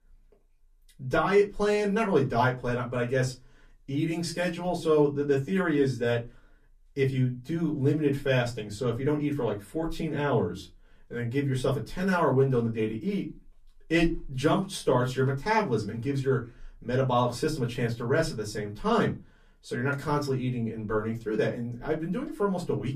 diet plan—not really diet plan, but I guess eating schedule so the, the theory is that if you do limited fasting so if you don't eat for like 14 hours and then give yourself a 10 hour window in the day to eat it jump starts your metabolism and gives your metabolic system a chance to rest at the same time so you're not constantly eating and burning through that and i've been doing it for almost a